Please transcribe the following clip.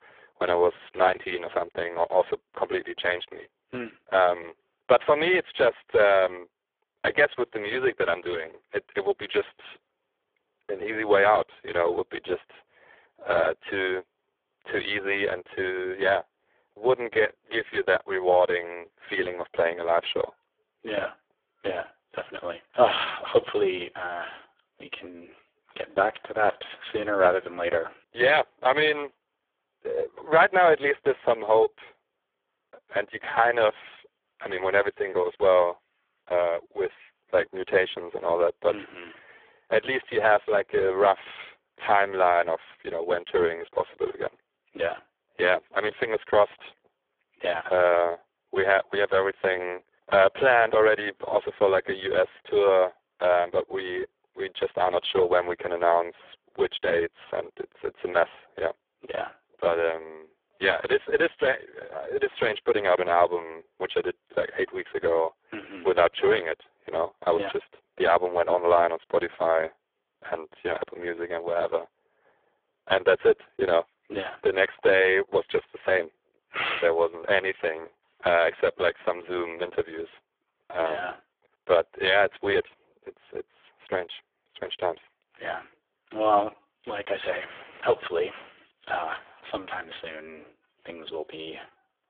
when I was 19 or something also completely changed me. Mm. Um, but for me, it's just, um, I guess with the music that I'm doing, it, it will be just an easy way out, you know, it would be just uh, too, too easy and too, yeah, wouldn't get, give you that rewarding feeling of playing a live show. Yeah, yeah. yeah definitely oh, hopefully uh, we can get back to that sooner rather than later yeah i mean right now at least there's some hope and you kind of i mean when everything goes well uh, with like mutations and all that but mm-hmm. at least you have like a rough timeline of you know when turing is possible again yeah yeah i mean fingers crossed yeah uh, we have we have everything uh, planned already, also for like a US tour, um, but we we just are not sure when we can announce which dates, and it's it's a mess. Yeah, yeah. But um, yeah. It is it is strange. It is strange putting out an album which I did like eight weeks ago mm-hmm. without touring it. You know, I was yeah. just the album went online on Spotify and you know Apple Music and wherever, and that's it. You know, yeah. The next day was just the same. and There wasn't anything. Uh, except like some Zoom interviews, um, yeah. But yeah, it's weird. It's it's strange, strange times. Yeah. Well, like I say, hopefully, uh, sometime soon things will be